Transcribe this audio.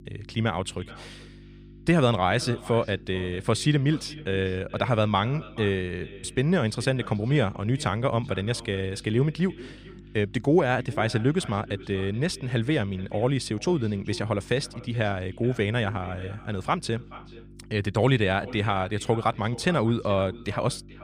klimaaftryk. Det har været en rejse for at, øh, for at sige det mildt, øh, og der har været mange øh, spændende og interessante kompromiser og nye tanker om, hvordan jeg skal, skal leve mit liv. Det gode er, at det faktisk er lykkedes mig at uh, næsten halvere min årlige CO2-udledning, hvis jeg holder fast i de her uh, gode vaner, jeg har uh, er nået frem til. Uh, det dårlige det er, at det har, det har trukket ret mange tænder ud, og det har også